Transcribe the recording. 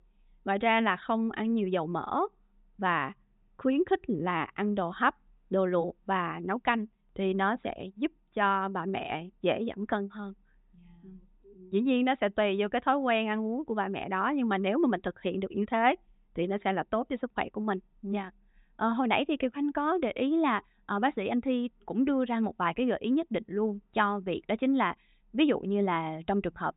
Ngoài ra là không ăn nhiều dầu mỡ và khuyến khích là ăn đồ hấp, đồ luộc và nấu canh thì nó sẽ giúp cho bà mẹ dễ giảm cân hơn. Yeah. Dĩ nhiên nó sẽ tùy vô cái thói quen ăn uống của bà mẹ đó nhưng mà nếu mà mình thực hiện được như thế thì nó sẽ là tốt cho sức khỏe của mình nha. Yeah. Ờ hồi nãy thì kêu Khanh có để ý là uh, bác sĩ Anh Thi cũng đưa ra một vài cái gợi ý nhất định luôn cho việc đó chính là ví dụ như là trong trường hợp